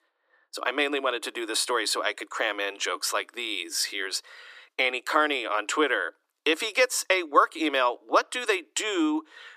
So I mainly wanted to do this story so I could cram in jokes like these. Here's Annie Carney on Twitter. If he gets a work email, what do they do